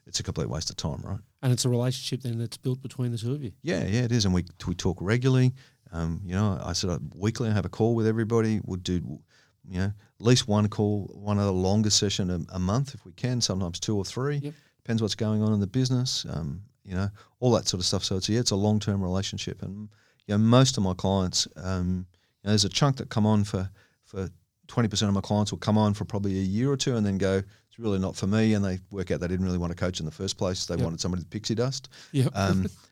it's a complete waste of time, right? And it's a relationship then that's built between the two of you. Yeah, yeah, it is. And we, we talk regularly. Um, you know, I said sort of, weekly. I have a call with everybody. We'll do. You know, at least one call, one of the longer session a, a month if we can. Sometimes two or three, yep. depends what's going on in the business. Um, you know, all that sort of stuff. So it's yeah, it's a long term relationship. And you know, most of my clients, um, you know, there's a chunk that come on for twenty percent of my clients will come on for probably a year or two and then go, it's really not for me. And they work out they didn't really want to coach in the first place. They yep. wanted somebody to pixie dust. Yep, um,